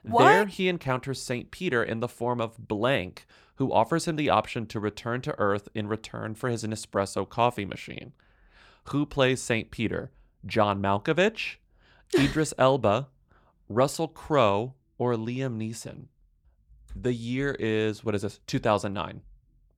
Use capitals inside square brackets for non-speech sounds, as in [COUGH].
What? There he encounters St. Peter in the form of blank. Who offers him the option to return to Earth in return for his Nespresso coffee machine? Who plays St. Peter? John Malkovich, [LAUGHS] Idris Elba, Russell Crowe, or Liam Neeson? The year is, what is this? 2009,